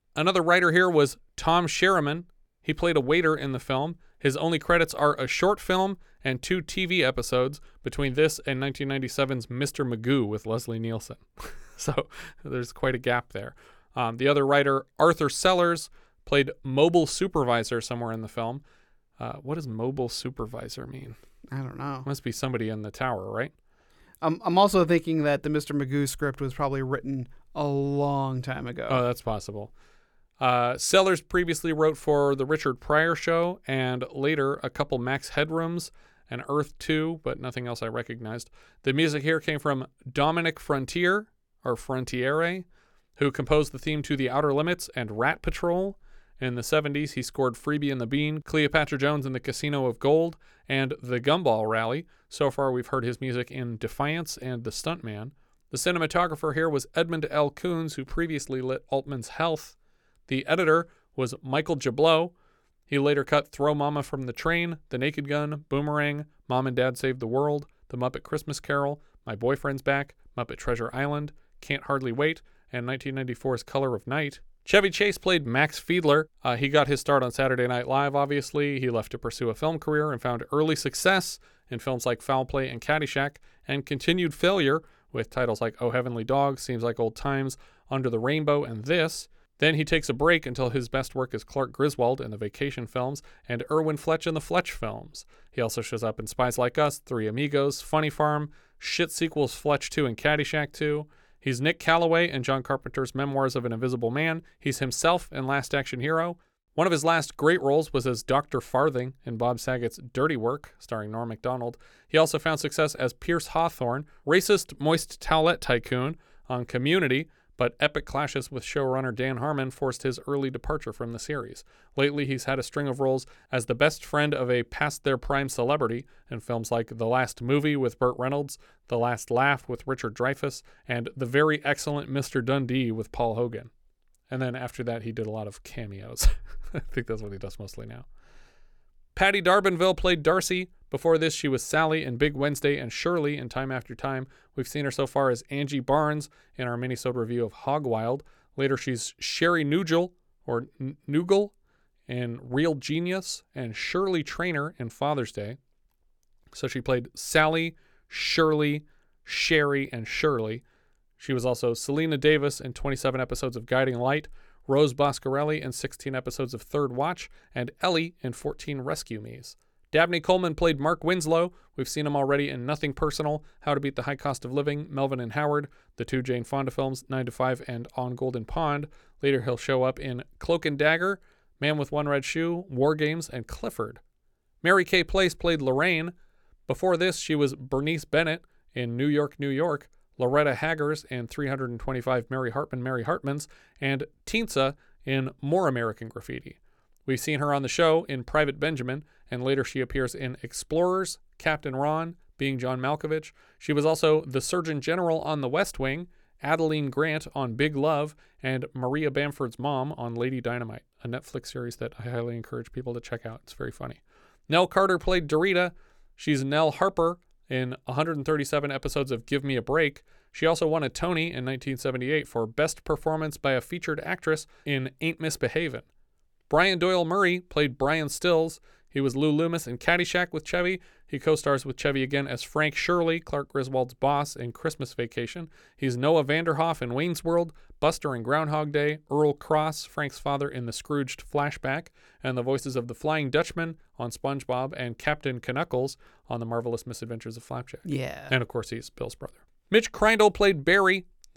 Another writer here was Tom Sherman. He played a waiter in the film. His only credits are a short film and two TV episodes between this and 1997's Mr. Magoo with Leslie Nielsen. so there's quite a gap there. Um, the other writer, Arthur Sellers, played mobile supervisor somewhere in the film. Uh, what does mobile supervisor mean? I don't know. It must be somebody in the tower, right? Um, I'm also thinking that the Mr. Magoo script was probably written a long time ago. Oh, that's possible. Uh, Sellers previously wrote for the Richard Pryor show and later a couple Max Headroom's and Earth 2, but nothing else I recognized. The music here came from Dominic Frontier or Frontiere, who composed the theme to The Outer Limits and Rat Patrol. In the 70s, he scored Freebie and the Bean, Cleopatra Jones in the Casino of Gold, and The Gumball Rally. So far, we've heard his music in Defiance and The Stuntman. The cinematographer here was Edmund L. Coons, who previously lit Altman's Health. The editor was Michael Jablow. He later cut Throw Mama from the Train, The Naked Gun, Boomerang, Mom and Dad Saved the World, The Muppet Christmas Carol, My Boyfriend's Back, Muppet Treasure Island, Can't Hardly Wait, and 1994's Color of Night. Chevy Chase played Max Fiedler. Uh, he got his start on Saturday Night Live, obviously. He left to pursue a film career and found early success in films like Foul Play and Caddyshack, and continued failure with titles like Oh Heavenly Dog, Seems Like Old Times, Under the Rainbow, and This. Then he takes a break until his best work is Clark Griswold in the vacation films and Erwin Fletch in the Fletch films. He also shows up in Spies Like Us, Three Amigos, Funny Farm, shit sequels Fletch 2 and Caddyshack 2. He's Nick Calloway in John Carpenter's Memoirs of an Invisible Man. He's himself in Last Action Hero. One of his last great roles was as Dr. Farthing in Bob Saget's Dirty Work, starring Norm MacDonald. He also found success as Pierce Hawthorne, racist moist towelette tycoon, on Community. But epic clashes with showrunner Dan Harmon forced his early departure from the series. Lately, he's had a string of roles as the best friend of a past their prime celebrity in films like The Last Movie with Burt Reynolds, The Last Laugh with Richard Dreyfuss, and The Very Excellent Mr. Dundee with Paul Hogan. And then after that, he did a lot of cameos. I think that's what he does mostly now. Patti Darbinville played Darcy. Before this she was Sally in Big Wednesday and Shirley in Time After Time. We've seen her so far as Angie Barnes in our Minnesota review of Hogwild. Later she's Sherry Nugel or N- in Real Genius and Shirley Trainer in Father's Day. So she played Sally, Shirley, Sherry and Shirley. She was also Selena Davis in 27 episodes of Guiding Light. Rose Boscarelli in 16 episodes of Third Watch, and Ellie in 14 Rescue Me's. Dabney Coleman played Mark Winslow. We've seen him already in Nothing Personal, How to Beat the High Cost of Living, Melvin and Howard, the two Jane Fonda films, Nine to Five and On Golden Pond. Later, he'll show up in Cloak and Dagger, Man with One Red Shoe, War Games, and Clifford. Mary Kay Place played Lorraine. Before this, she was Bernice Bennett in New York, New York. Loretta Haggers and 325 Mary Hartman, Mary Hartmans, and Teensa in More American Graffiti. We've seen her on the show in Private Benjamin, and later she appears in Explorers, Captain Ron, being John Malkovich. She was also the Surgeon General on The West Wing, Adeline Grant on Big Love, and Maria Bamford's Mom on Lady Dynamite, a Netflix series that I highly encourage people to check out. It's very funny. Nell Carter played Dorita. She's Nell Harper. In 137 episodes of Give Me a Break. She also won a Tony in 1978 for Best Performance by a Featured Actress in Ain't Misbehavin'. Brian Doyle Murray played Brian Stills. He was Lou Loomis in Caddyshack with Chevy. He co-stars with Chevy again as Frank Shirley, Clark Griswold's boss in Christmas Vacation. He's Noah Vanderhoff in Wayne's World, Buster in Groundhog Day, Earl Cross, Frank's father in The Scrooged Flashback, and the voices of The Flying Dutchman on SpongeBob and Captain Knuckles on The Marvelous Misadventures of Flapjack. Yeah. And of course, he's Bill's brother. Mitch Krindel played Barry.